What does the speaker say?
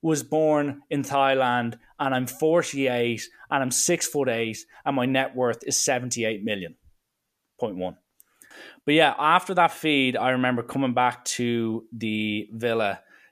was born in Thailand and I'm forty-eight and I'm six foot eight and my net worth is seventy-eight million point one. But yeah, after that feed, I remember coming back to the villa